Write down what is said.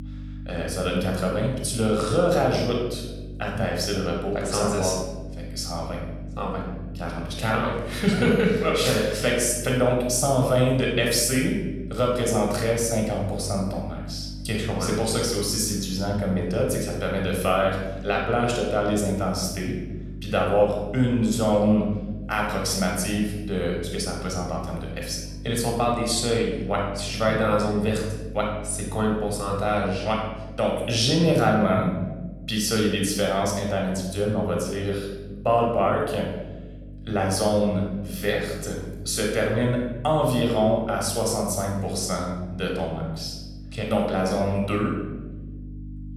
euh, ça donne 80. Puis tu le re-rajoutes à ta FC de repos pour 110, savoir. Fait que 120. 120. 40 plus 40. 40. voilà. Je savais. Fait que, fait que donc, 120 de FC représenterait 50 de ton max. Okay, c'est pour ça que c'est aussi séduisant comme méthode. C'est que ça te permet de faire la plage totale des intensités puis d'avoir une zone approximative de ce que ça représente en termes de FC. Et là, si on parle des seuils, ouais. si je vais être dans la zone verte, ouais. c'est quoi le pourcentage? Ouais. Donc, généralement, puis ça, il y a des différences interindividuelles, mais on va dire ballpark, la zone verte se termine Environ à 65% de ton max. Okay. Donc, la zone 2,